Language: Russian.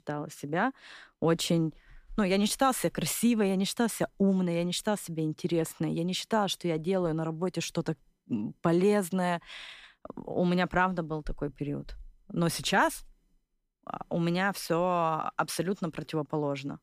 себя очень... Ну, я не считала себя красивой, я не считала себя умной, я не считала себя интересной, я не считала, что я делаю на работе что-то полезное. У меня правда был такой период. Но сейчас у меня все абсолютно противоположно